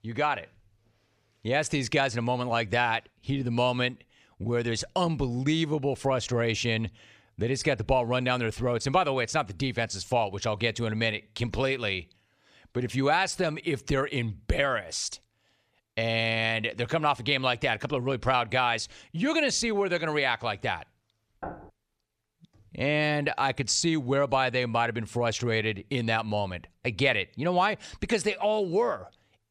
You got it. You asked these guys in a moment like that, heated the moment where there's unbelievable frustration. They just got the ball run down their throats. And by the way, it's not the defense's fault, which I'll get to in a minute completely. But if you ask them if they're embarrassed and they're coming off a game like that, a couple of really proud guys, you're going to see where they're going to react like that. And I could see whereby they might have been frustrated in that moment. I get it. You know why? Because they all were.